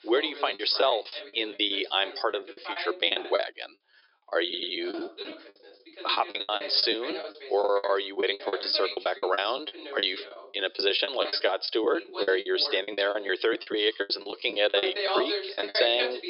where do you find yourself in the I'm part of the future bandwagon? Are you hopping on soon or are you waiting for it to circle back around? Are you in a position like Scott Stewart, where you're standing there on your 33 acres and looking at a creek and saying,